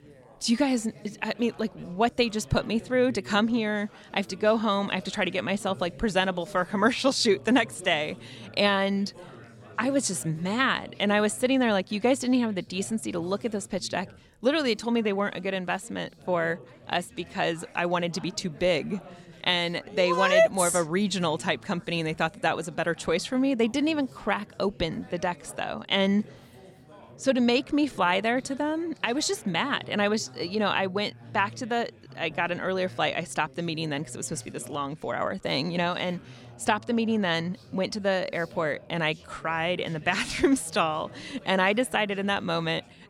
do you guys I mean like what they just put me through to come here? I have to go home. I have to try to get myself like presentable for a commercial shoot the next day. And I was just mad. and I was sitting there like, you guys didn't even have the decency to look at this pitch deck. Literally, it told me they weren't a good investment for us because I wanted to be too big. And they what? wanted more of a regional type company, and they thought that that was a better choice for me. They didn't even crack open the decks though. And so, to make me fly there to them, I was just mad. And I was, you know, I went back to the, I got an earlier flight. I stopped the meeting then because it was supposed to be this long four hour thing, you know, and stopped the meeting then, went to the airport, and I cried in the bathroom stall. And I decided in that moment